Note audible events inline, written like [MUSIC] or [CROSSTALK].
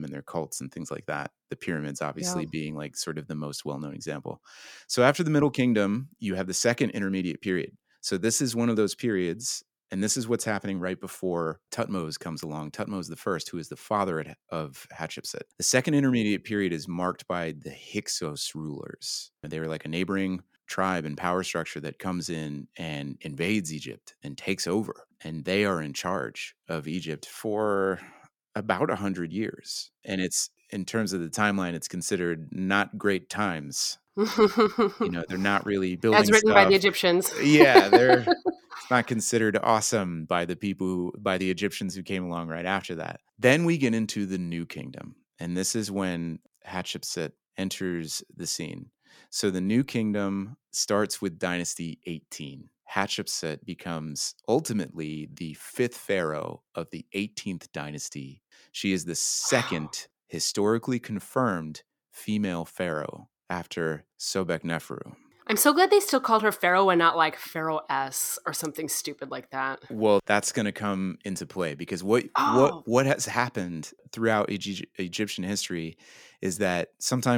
and their cults and things like that. The pyramids obviously yeah. being like sort of the most well-known example. So after the Middle Kingdom, you have the second intermediate period. So this is one of those periods and this is what's happening right before tutmos comes along tutmos the first who is the father of hatshepsut the second intermediate period is marked by the hyksos rulers they were like a neighboring tribe and power structure that comes in and invades egypt and takes over and they are in charge of egypt for about 100 years and it's in terms of the timeline it's considered not great times [LAUGHS] you know they're not really built as written stuff. by the egyptians yeah they're [LAUGHS] It's not considered awesome by the people who, by the Egyptians who came along right after that. Then we get into the New Kingdom, and this is when Hatshepsut enters the scene. So the New Kingdom starts with Dynasty 18. Hatshepsut becomes ultimately the fifth pharaoh of the 18th Dynasty. She is the second historically confirmed female pharaoh after Sobekneferu. I'm so glad they still called her Pharaoh and not like Pharaoh S or something stupid like that. Well, that's going to come into play because what, oh. what, what has happened throughout Egyptian history is that